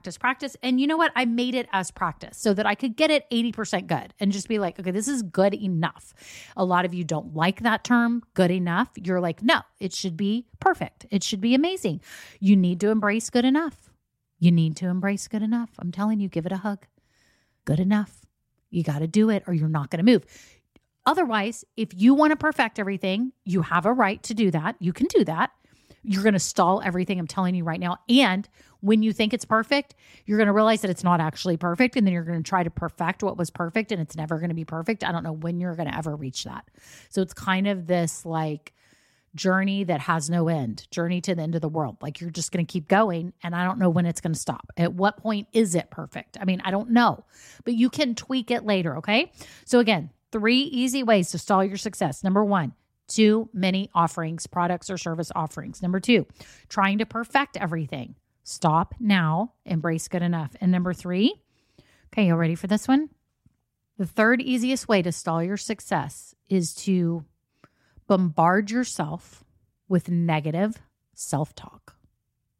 practice. And you know what? I made it as practice so that I could get it 80% good and just be like, okay, this is good enough. A lot of you don't like that term, good enough. You're like, no, it should be perfect. It should be amazing. You need to embrace good enough. You need to embrace good enough. I'm telling you, give it a hug. Good enough. You got to do it or you're not going to move. Otherwise, if you want to perfect everything, you have a right to do that. You can do that. You're going to stall everything, I'm telling you right now. And when you think it's perfect, you're going to realize that it's not actually perfect. And then you're going to try to perfect what was perfect and it's never going to be perfect. I don't know when you're going to ever reach that. So it's kind of this like, Journey that has no end, journey to the end of the world. Like you're just going to keep going and I don't know when it's going to stop. At what point is it perfect? I mean, I don't know, but you can tweak it later. Okay. So again, three easy ways to stall your success. Number one, too many offerings, products or service offerings. Number two, trying to perfect everything. Stop now, embrace good enough. And number three, okay, y'all ready for this one? The third easiest way to stall your success is to bombard yourself with negative self-talk